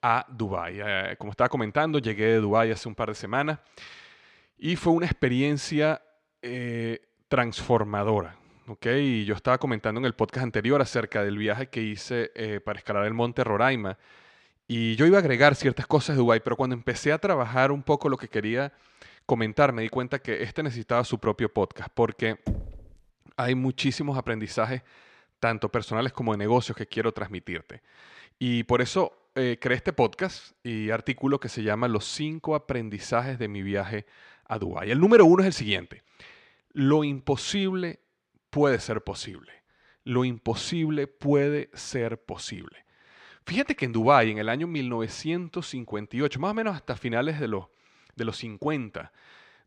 a Dubái. Eh, como estaba comentando, llegué de Dubái hace un par de semanas y fue una experiencia eh, transformadora, ok? Y yo estaba comentando en el podcast anterior acerca del viaje que hice eh, para escalar el monte Roraima. Y yo iba a agregar ciertas cosas de Dubái, pero cuando empecé a trabajar un poco lo que quería comentar, me di cuenta que este necesitaba su propio podcast, porque hay muchísimos aprendizajes, tanto personales como de negocios, que quiero transmitirte. Y por eso eh, creé este podcast y artículo que se llama Los cinco aprendizajes de mi viaje a Dubái. El número uno es el siguiente. Lo imposible puede ser posible. Lo imposible puede ser posible. Fíjate que en Dubái, en el año 1958, más o menos hasta finales de los, de los 50,